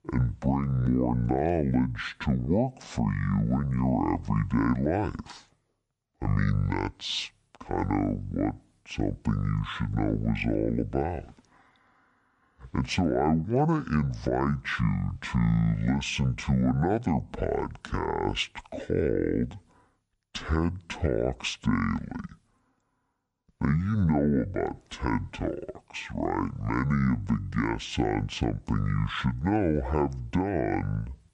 and bring more knowledge to work for you in your everyday life. I mean, that's kind of what Something You Should Know is all about. And so, I want to invite you to listen to another podcast called TED Talks Daily. Now, you know about TED Talks, right? Many of the guests on something you should know have done